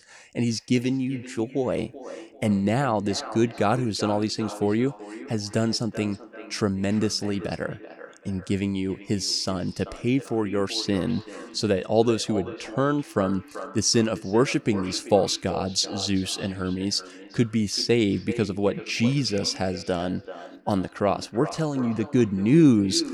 and he's given you joy. And now, this good God who has done all these things for you has done something tremendously better. In giving you his son to pay for your sin, so that all those who would turn from the sin of worshiping these false gods, Zeus and Hermes, could be saved because of what Jesus has done on the cross. We're telling you the good news